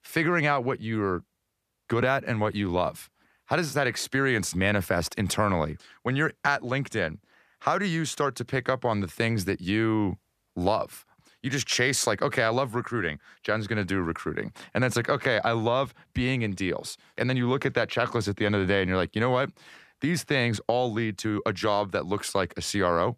figuring out what you're at and what you love. How does that experience manifest internally when you're at LinkedIn? How do you start to pick up on the things that you love? You just chase, like, okay, I love recruiting. Jen's gonna do recruiting, and then it's like, okay, I love being in deals. And then you look at that checklist at the end of the day, and you're like, you know what? These things all lead to a job that looks like a CRO.